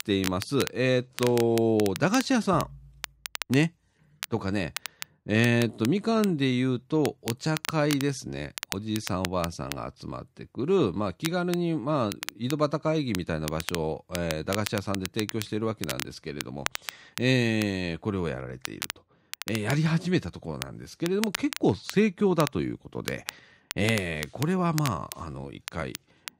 ています。えっ、ー、と、駄菓子屋さん。ね。とかね。えっ、ー、と、みかんで言うと、お茶会ですね。おじいさんおばあさんが集まってくる。まあ、気軽に、まあ、井戸端会議みたいな場所を、えー、駄菓子屋さんで提供しているわけなんですけれども、えー、これをやられていると。えー、やり始めたところなんですけれども、結構盛況だということで、えー、これはまあ、あの、一回